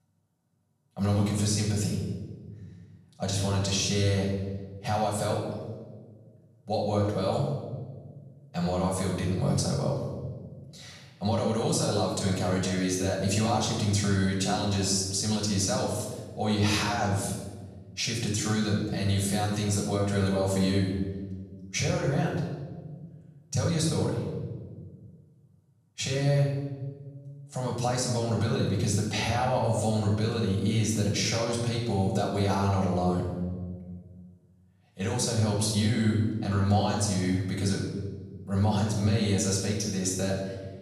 i'm not looking for sympathy i just wanted to share how i felt what worked well and what i feel didn't work so well and what i would also love to encourage you is that if you are shifting through challenges similar to yourself or you have Shifted through them and you've found things that worked really well for you, share it around. Tell your story. Share from a place of vulnerability because the power of vulnerability is that it shows people that we are not alone. It also helps you and reminds you because it reminds me as I speak to this that